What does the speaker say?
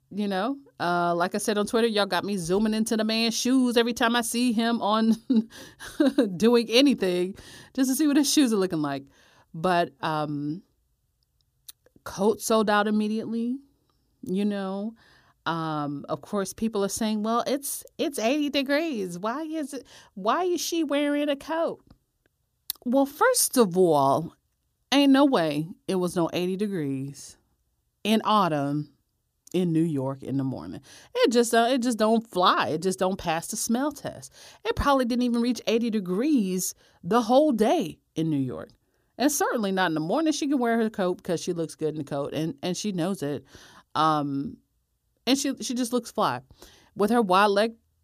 you know uh, like i said on twitter y'all got me zooming into the man's shoes every time i see him on doing anything just to see what his shoes are looking like but um, coat sold out immediately you know um, of course, people are saying, "Well, it's it's eighty degrees. Why is it? Why is she wearing a coat?" Well, first of all, ain't no way it was no eighty degrees in autumn in New York in the morning. It just uh, it just don't fly. It just don't pass the smell test. It probably didn't even reach eighty degrees the whole day in New York, and certainly not in the morning. She can wear her coat because she looks good in the coat, and and she knows it. Um. And she, she just looks fly with her wide leg